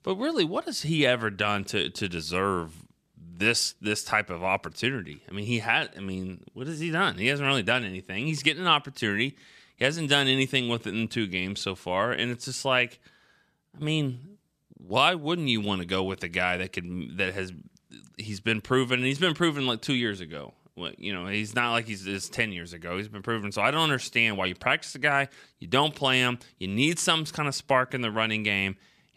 but really what has he ever done to, to deserve this this type of opportunity I mean he had I mean what has he done he hasn't really done anything he's getting an opportunity he hasn't done anything with it in two games so far and it's just like I mean why wouldn't you want to go with a guy that can that has he's been proven and he's been proven like two years ago? Well, you know he's not like he's 10 years ago he's been proven so i don't understand why you practice a guy you don't play him you need some kind of spark in the running game